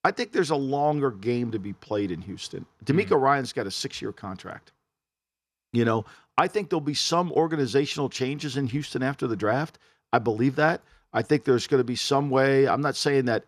I think there's a longer game to be played in Houston. D'Amico mm-hmm. Ryan's got a six-year contract. You know, I think there'll be some organizational changes in Houston after the draft. I believe that. I think there's going to be some way. I'm not saying that